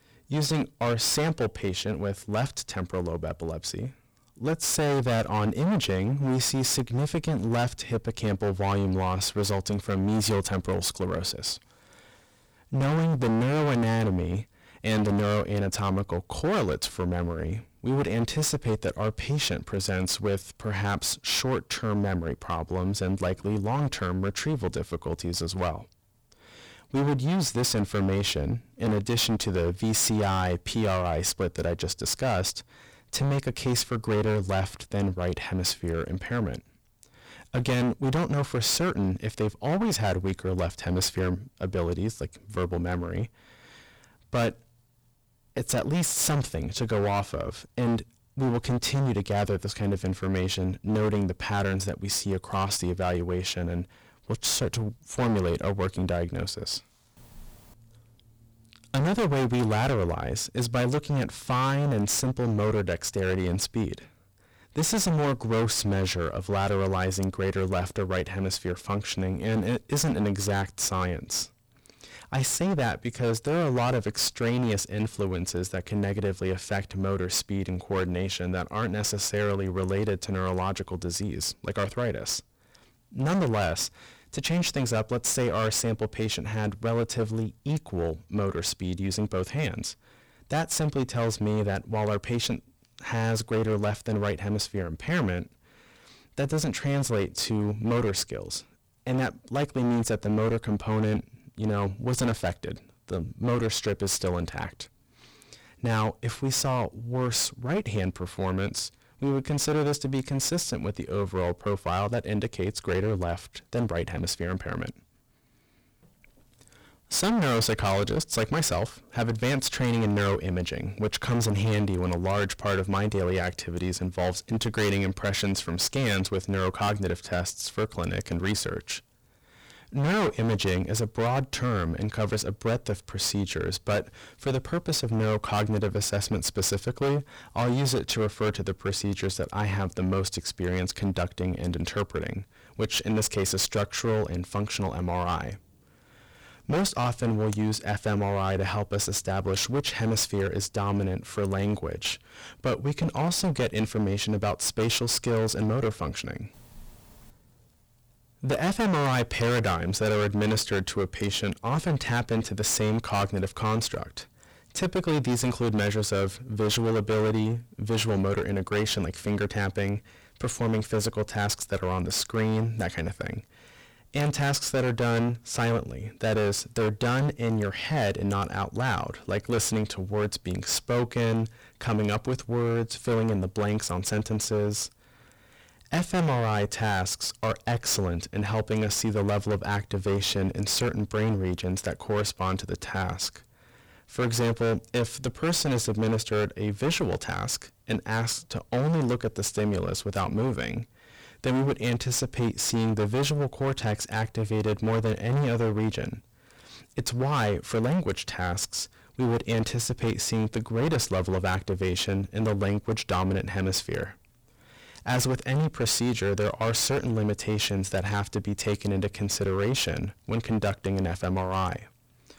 Using our sample patient with left temporal lobe epilepsy, let's say that on imaging, we see significant left hippocampal volume loss resulting from mesial temporal sclerosis. Knowing the neuroanatomy and the neuroanatomical correlates for memory. We would anticipate that our patient presents with perhaps short term memory problems and likely long term retrieval difficulties as well. We would use this information, in addition to the VCI PRI split that I just discussed, to make a case for greater left than right hemisphere impairment. Again, we don't know for certain if they've always had weaker left hemisphere abilities, like verbal memory, but it's at least something to go off of, and we will continue to gather this kind of information, noting the patterns that we see across the evaluation, and we'll start to formulate our working diagnosis. Another way we lateralize is by looking at fine and simple motor dexterity and speed. This is a more gross measure of lateralizing greater left or right hemisphere functioning, and it isn't an exact science. I say that because there are a lot of extraneous influences that can negatively affect motor speed and coordination that aren't necessarily related to neurological disease, like arthritis. Nonetheless, to change things up, let's say our sample patient had relatively equal motor speed using both hands. That simply tells me that while our patient has greater left than right hemisphere impairment, that doesn't translate to motor skills. And that likely means that the motor component. You know, wasn't affected. The motor strip is still intact. Now, if we saw worse right hand performance, we would consider this to be consistent with the overall profile that indicates greater left than right hemisphere impairment. Some neuropsychologists, like myself, have advanced training in neuroimaging, which comes in handy when a large part of my daily activities involves integrating impressions from scans with neurocognitive tests for clinic and research. Neuroimaging is a broad term and covers a breadth of procedures, but for the purpose of neurocognitive assessment specifically, I'll use it to refer to the procedures that I have the most experience conducting and interpreting, which in this case is structural and functional MRI. Most often we'll use fMRI to help us establish which hemisphere is dominant for language, but we can also get information about spatial skills and motor functioning. The fMRI paradigms that are administered to a patient often tap into the same cognitive construct. Typically, these include measures of visual ability, visual motor integration like finger tapping, performing physical tasks that are on the screen, that kind of thing, and tasks that are done silently. That is, they're done in your head and not out loud, like listening to words being spoken, coming up with words, filling in the blanks on sentences. FMRI tasks are excellent in helping us see the level of activation in certain brain regions that correspond to the task. For example, if the person is administered a visual task and asked to only look at the stimulus without moving, then we would anticipate seeing the visual cortex activated more than any other region. It's why, for language tasks, we would anticipate seeing the greatest level of activation in the language dominant hemisphere. As with any procedure, there are certain limitations that have to be taken into consideration when conducting an fMRI.